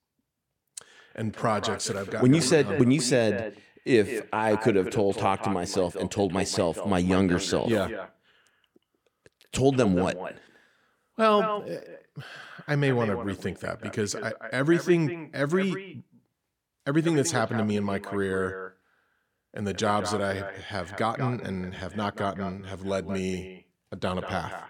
and projects that i've gotten when you said around. when you said if i could have told talked to myself and told myself my younger self yeah told them what well i may want to rethink that because i everything every everything that's happened to me in my career and the jobs that i have gotten and have not gotten have led me down a path.